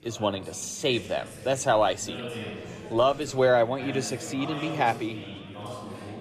is wanting to save them. That's how I see it. Love is where I want you to succeed and be happy.